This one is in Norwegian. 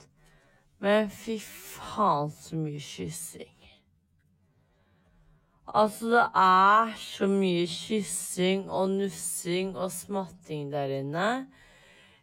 Men fy faen så mye kyssing. Altså Det er så mye kyssing og nussing og smatting der inne.